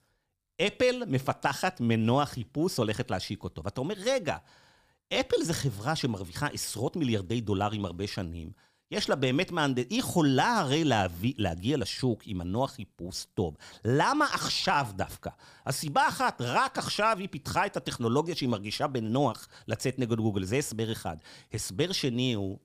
אפל מפתחת מנוע חיפוש, הולכת להשיק אותו. ואתה אומר, רגע, אפל זה חברה שמרוויחה עשרות מיליארדי דולרים הרבה שנים. יש לה באמת מאנד... היא יכולה הרי להביא... להגיע לשוק עם מנוע חיפוש טוב. למה עכשיו דווקא? הסיבה אחת, רק עכשיו היא פיתחה את הטכנולוגיה שהיא מרגישה בנוח לצאת נגד גוגל. זה הסבר אחד. הסבר שני הוא,